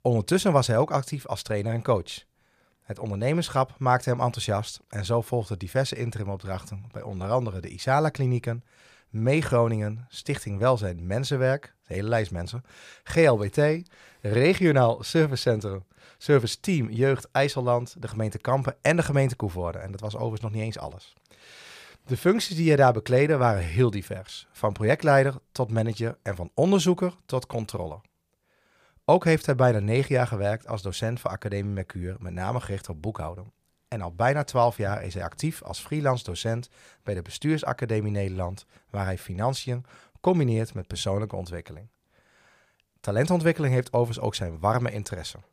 Ondertussen was hij ook actief als trainer en coach. Het ondernemerschap maakte hem enthousiast, en zo volgden diverse interimopdrachten bij onder andere de Isala Klinieken, Meegroningen, Stichting Welzijn Mensenwerk, hele lijst mensen, GLBT, regionaal servicecentrum, service team Jeugd IJsselland, de gemeente Kampen en de gemeente Koevoorden. En dat was overigens nog niet eens alles. De functies die hij daar bekleedde waren heel divers. Van projectleider tot manager en van onderzoeker tot controller. Ook heeft hij bijna negen jaar gewerkt als docent van Academie Mercure, met name gericht op boekhouden. En al bijna twaalf jaar is hij actief als freelance docent bij de Bestuursacademie Nederland, waar hij financiën combineert met persoonlijke ontwikkeling. Talentontwikkeling heeft overigens ook zijn warme interesse.